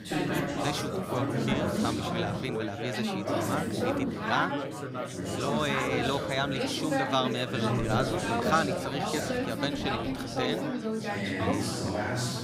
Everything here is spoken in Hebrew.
זה שהוא תקוע בקיר, סתם בשביל להבין ולהביא איזושהי דוגמה, קניתי דירה, ולא אה, לא קיים לי שום דבר מעבר לדירה הזאת, ומחר אני צריך כסף כי הבן שלי מתחתן. אה,